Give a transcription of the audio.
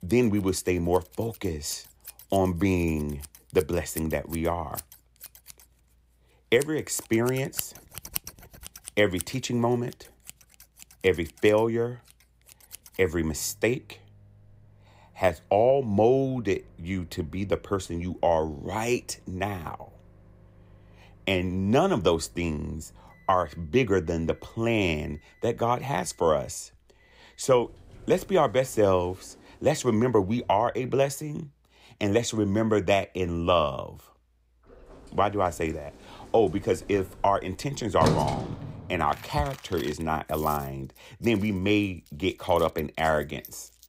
then we will stay more focused on being the blessing that we are. Every experience, every teaching moment, every failure, every mistake, has all molded you to be the person you are right now. And none of those things are bigger than the plan that God has for us. So let's be our best selves. Let's remember we are a blessing. And let's remember that in love. Why do I say that? Oh, because if our intentions are wrong and our character is not aligned, then we may get caught up in arrogance.